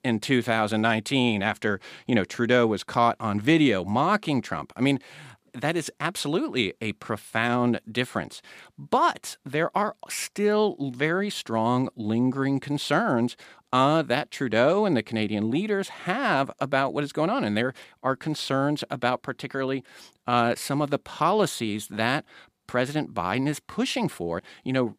in 2000 Nineteen, after you know Trudeau was caught on video mocking Trump. I mean, that is absolutely a profound difference. But there are still very strong, lingering concerns uh, that Trudeau and the Canadian leaders have about what is going on, and there are concerns about particularly uh, some of the policies that President Biden is pushing for. You know,